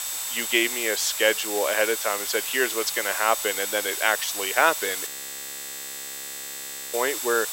you gave me a schedule ahead of time and said here's what's going to happen and then it actually happened point where